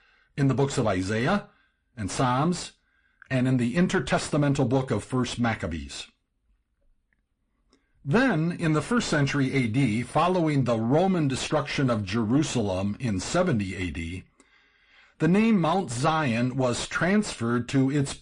in the books of Isaiah and Psalms and in the Intertestamental book of 1 Maccabees. Then, in the 1st century AD, following the Roman destruction of Jerusalem in 70 AD, the name Mount Zion was transferred to its